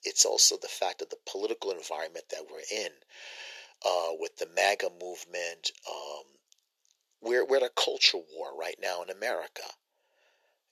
it's also the fact of the political environment that we're in. Uh, with the MAGA movement, um, we're we're in a culture war right now in America.